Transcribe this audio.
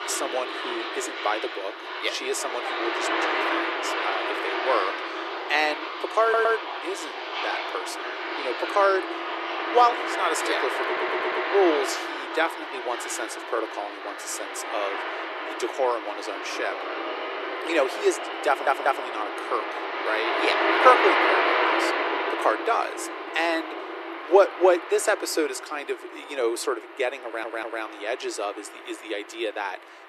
someone who isn't by the book. Yeah. She is someone who will just do things uh, if they work. And Picard isn't that person, you know. Picard, while he's not a stickler yeah. for the rules, he definitely wants a sense of protocol and he wants a sense of decorum on his own ship. You know, he is definitely not a Kirk, right? Yeah, yeah Kirk yeah. wouldn't care about this. Picard does, and what what this episode is kind of you know sort of getting around the edges of is the is the idea that